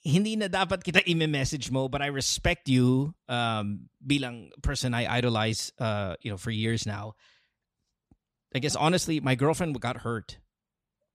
hindi na dapat kita i-message mo but I respect you bilang um, person I idolize uh, you know for years now. I guess honestly my girlfriend got hurt